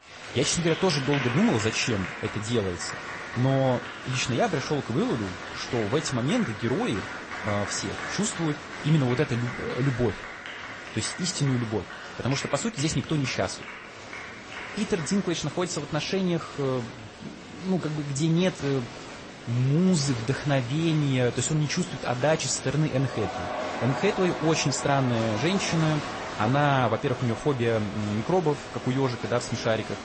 Я, честно говоря, тоже долго думал, зачем это делается. Но лично я пришел к выводу, что в эти моменты герои э, все чувствуют именно вот эту лю- любовь. То есть истинную любовь. Потому что, по сути, здесь никто не счастлив. Питер Динклеч находится в отношениях, э, ну, как бы, где нет. Э, музы, вдохновения, то есть он не чувствует отдачи со стороны Энн Хэтуэй. Энн Хэтуэй очень странная женщина, она, во-первых, у нее фобия микробов, как у ежика, да, в смешариках,